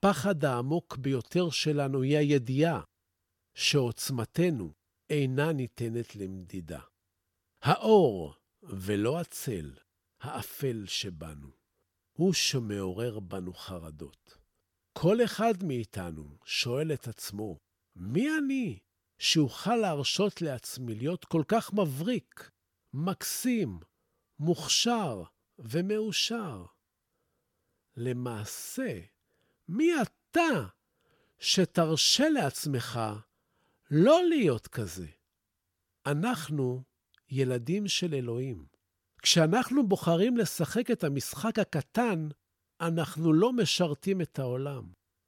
העמוק ביותר שלנו היא הידיעה שעוצמתנו אינה ניתנת למדידה. האור, ולא הצל, האפל שבנו, הוא שמעורר בנו חרדות. כל אחד מאיתנו שואל את עצמו, מי אני שאוכל להרשות לעצמי להיות כל כך מבריק, מקסים, מוכשר ומאושר. למעשה, מי אתה שתרשה לעצמך לא להיות כזה? אנחנו ילדים של אלוהים. כשאנחנו בוחרים לשחק את המשחק הקטן, אנחנו לא משרתים את העולם.